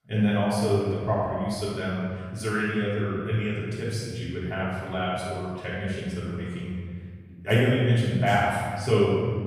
and then also the proper use of them is there any other any other tips that you would have for labs or technicians that are making I know you mentioned bath so